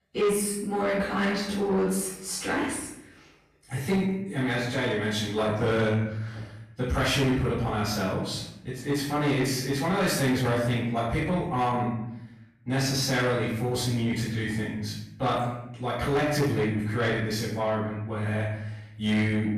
is more inclined towards stress? I think I mean as Jaylee mentioned like the the pressure we put upon ourselves. It's it's funny, it's it's one of those things where I think like people aren't necessarily forcing you to do things, but like collectively we've created this environment where you